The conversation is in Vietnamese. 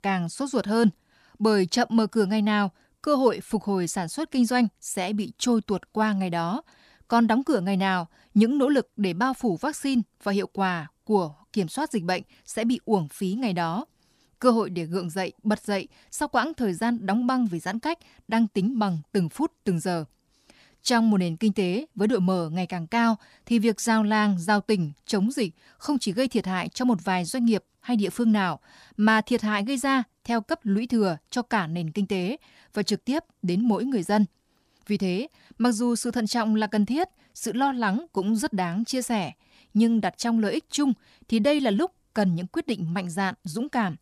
càng sốt ruột hơn. Bởi chậm mở cửa ngày nào cơ hội phục hồi sản xuất kinh doanh sẽ bị trôi tuột qua ngày đó. Còn đóng cửa ngày nào, những nỗ lực để bao phủ vaccine và hiệu quả của kiểm soát dịch bệnh sẽ bị uổng phí ngày đó. Cơ hội để gượng dậy, bật dậy sau quãng thời gian đóng băng vì giãn cách đang tính bằng từng phút từng giờ trong một nền kinh tế với độ mở ngày càng cao thì việc giao làng giao tỉnh chống dịch không chỉ gây thiệt hại cho một vài doanh nghiệp hay địa phương nào mà thiệt hại gây ra theo cấp lũy thừa cho cả nền kinh tế và trực tiếp đến mỗi người dân vì thế mặc dù sự thận trọng là cần thiết sự lo lắng cũng rất đáng chia sẻ nhưng đặt trong lợi ích chung thì đây là lúc cần những quyết định mạnh dạn dũng cảm